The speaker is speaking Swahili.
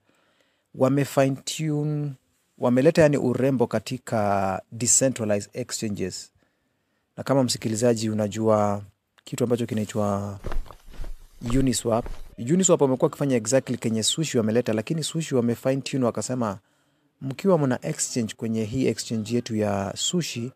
wame tune wameleta yn yani urembo katika decentralized exchanges na kama msikilizaji unajua kitu ambacho kinahitwa wamekua akifanya exactly kenye sushi wameleta lakini sushi wame fine tune wakasema mkiwa mna exchange kwenye hii exchange yetu ya sushi